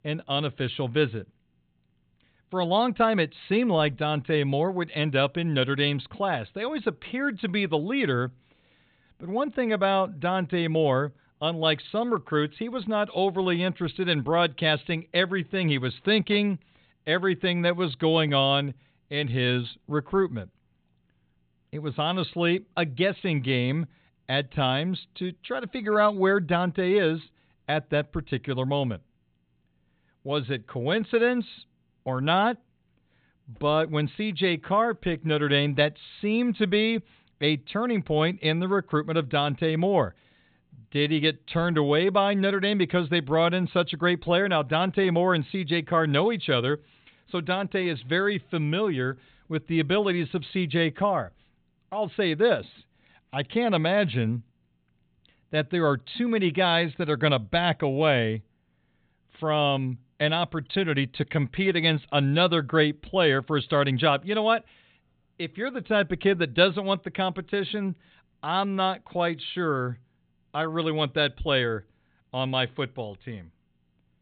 an unofficial visit. For a long time, it seemed like Dante Moore would end up in Notre Dame's class. They always appeared to be the leader. But one thing about Dante Moore, Unlike some recruits, he was not overly interested in broadcasting everything he was thinking, everything that was going on in his recruitment. It was honestly a guessing game at times to try to figure out where Dante is at that particular moment. Was it coincidence or not? But when CJ Carr picked Notre Dame, that seemed to be a turning point in the recruitment of Dante Moore. Did he get turned away by Notre Dame because they brought in such a great player? Now, Dante Moore and CJ Carr know each other, so Dante is very familiar with the abilities of CJ Carr. I'll say this I can't imagine that there are too many guys that are going to back away from an opportunity to compete against another great player for a starting job. You know what? If you're the type of kid that doesn't want the competition, I'm not quite sure. I really want that player on my football team.